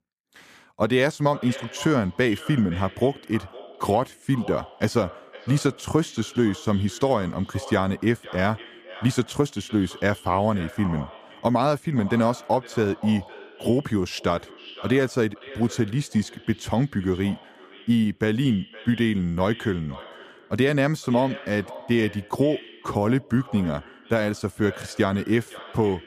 Og det er som om instruktøren bag filmen har brugt et gråt filter, altså lige så trøstesløs som historien om Christiane F. er, lige så trøstesløs er farverne i filmen. Og meget af filmen den er også optaget i Gropiusstadt, og det er altså et brutalistisk betonbyggeri i Berlin bydelen Nøjkøln. Og det er nærmest som om, at det er de grå, kolde bygninger, der altså fører Christiane F. på